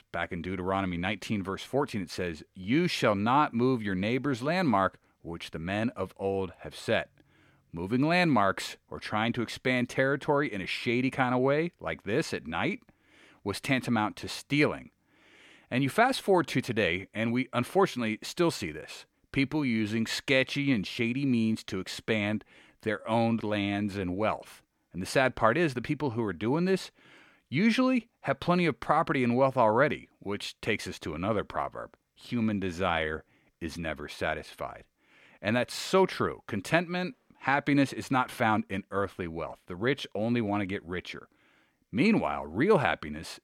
Back in Deuteronomy 19, verse 14, it says, You shall not move your neighbor's landmark, which the men of old have set. Moving landmarks or trying to expand territory in a shady kind of way, like this at night, was tantamount to stealing. And you fast forward to today, and we unfortunately still see this people using sketchy and shady means to expand their own lands and wealth. And the sad part is, the people who are doing this usually have plenty of property and wealth already, which takes us to another proverb human desire is never satisfied. And that's so true. Contentment, happiness is not found in earthly wealth. The rich only want to get richer. Meanwhile, real happiness